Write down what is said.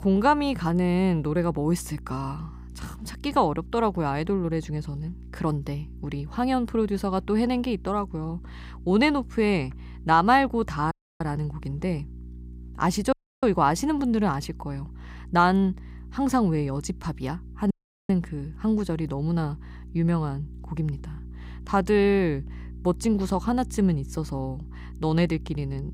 가는 노래가 뭐 있을까 참 찾기가 어렵더라고요 아이돌 노래 중에서는 그런데 우리 황현 프로듀서가 또 해낸 게 있더라고요 온앤오프의 나 말고 다라는 곡인데 아시죠 이거 아시는 분들은 아실 거예요 난 항상 왜 여지팝이야 하는 그한구절이 너무나 유명한 곡입니다 다들 멋진 구석 하나쯤은 있어서 너네들끼리는